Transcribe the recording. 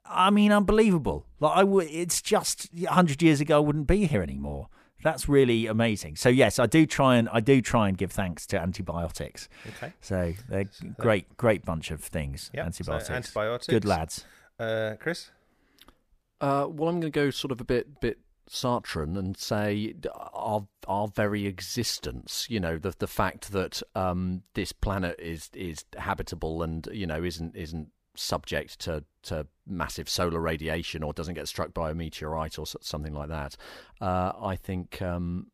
i mean unbelievable like i w- it's just a hundred years ago i wouldn't be here anymore that's really amazing so yes i do try and i do try and give thanks to antibiotics okay so they're great great bunch of things yep, antibiotics. So antibiotics good lads uh chris uh well i'm gonna go sort of a bit bit Sartre and say our our very existence. You know the the fact that um, this planet is is habitable, and you know isn't isn't subject to, to massive solar radiation, or doesn't get struck by a meteorite, or something like that. Uh, I think um,